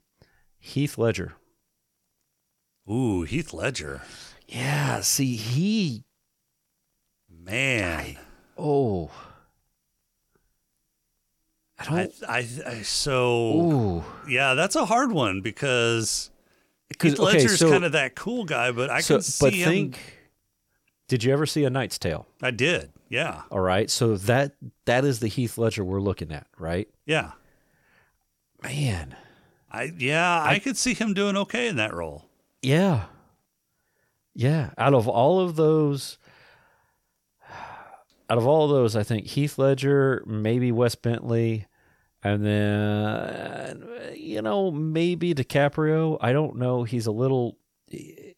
heath ledger ooh heath ledger yeah see he man I... oh i don't i, I, I so ooh. yeah that's a hard one because Ledger ledger's okay, so, kind of that cool guy but i so, can see him... Think... Did you ever see a Knight's Tale? I did. Yeah. All right. So that that is the Heath Ledger we're looking at, right? Yeah. Man. I yeah, I, I could see him doing okay in that role. Yeah. Yeah, out of all of those out of all of those, I think Heath Ledger, maybe Wes Bentley, and then you know, maybe DiCaprio. I don't know. He's a